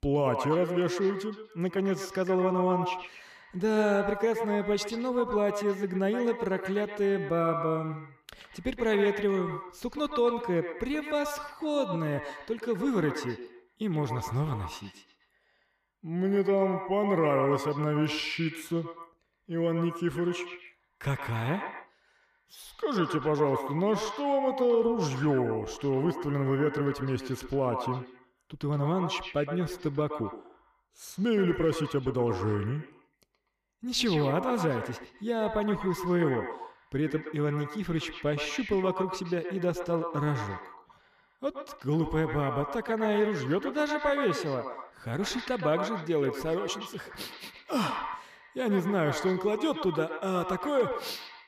платье развешиваете?» — наконец сказал Иван Иванович. «Да, прекрасное, почти новое платье загноила проклятая баба», Теперь проветриваю. Сукно тонкое, превосходное, только вывороти, и можно снова носить. Мне там понравилась одна вещица, Иван Никифорович. Какая? Скажите, пожалуйста, на что вам это ружье, что выставлено выветривать вместе с платьем? Тут Иван Иванович поднес табаку. Смею ли просить об одолжении? Ничего, одолжайтесь, я понюхаю своего. При этом Иван Никифорович пощупал вокруг себя и достал рожок. «Вот глупая баба, так она и ружье туда же повесила. Хороший табак же делает в сороченцах. А, я не знаю, что он кладет туда, а такое... А,